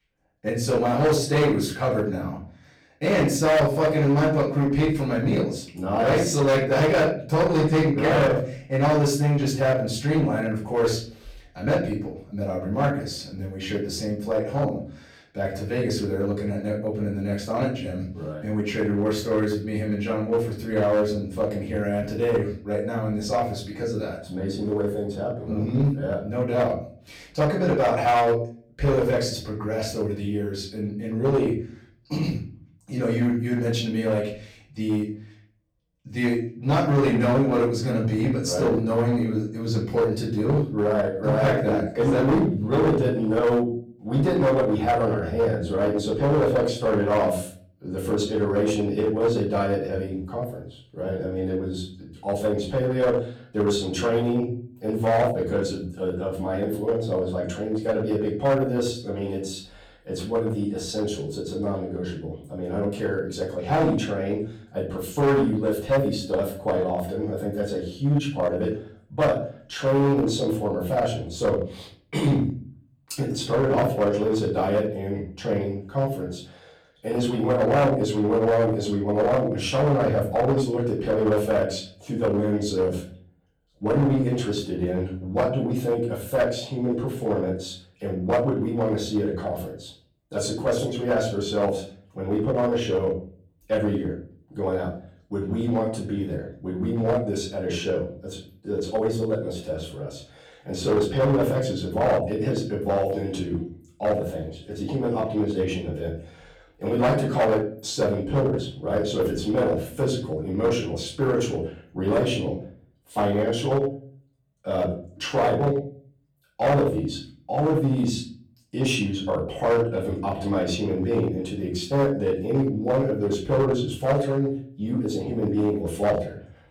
And so my whole stay was covered now. And Sal fucking and Mind Pump crew paid for my meals, nice. right? So like the, I got totally taken care right. of, and all this thing just happened streamlined. And of course, I met people. I met Aubrey Marcus, and then we shared the same flight home, back to Vegas, where they were looking at ne- opening the next it gym. Right, and we traded war stories with me, him, and John Wolf for three hours, and fucking here I am today, right now in this office because of that. It's amazing the way things happen. Mm-hmm. Yeah, no doubt. Talk a bit about how PaleoFX has progressed over the years, and and really. you know you you had mentioned to me like the the not really knowing what it was going to be but right. still knowing it was it was important to do right impact right that and, and that, we really didn't know we didn't know what we had on our hands right and so paleo effects started off the first iteration it was a diet heavy conference right i mean it was all things paleo there was some training involved because of of my influence i was like training's got to be a big part of this i mean it's it's one of the essentials it's a non-negotiable i mean i don't care exactly how you train i'd prefer you lift heavy stuff quite often i think that's a huge part of it but training in some form or fashion so it started off largely as a diet and training conference and as we went along as we went along as we went along michelle and i have always looked at paleo effects through the lens of what are we interested in what do we think affects human performance and what would we want to see at a conference? That's the questions we ask ourselves when we put on a show every year going out. Would we want to be there? Would we want this at a show? That's, that's always a litmus test for us. And so, as PaleoFX has evolved, it has evolved into all the things. It's a human optimization event. And we like to call it seven pillars, right? So, if it's mental, physical, emotional, spiritual, relational, financial, uh, tribal, all of these all of these issues are part of an optimized human being and to the extent that any one of those pillars is faltering you as a human being will falter